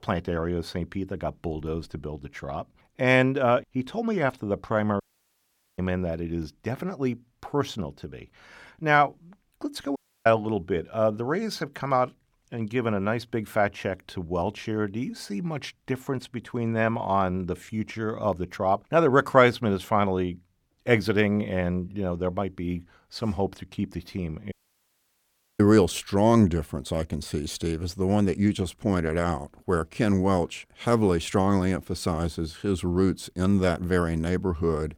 plant area of St. Pete that got bulldozed to build the trop. And uh, he told me after the primary came in that it is definitely personal to me. Now— Let's go that a little bit. Uh, the Rays have come out and given a nice big fat check to Welch here. Do you see much difference between them on the future of the Trop? Now that Rick Kreisman is finally exiting, and you know there might be some hope to keep the team in only real strong difference I can see, Steve, is the one that you just pointed out, where Ken Welch heavily, strongly emphasizes his roots in that very neighborhood,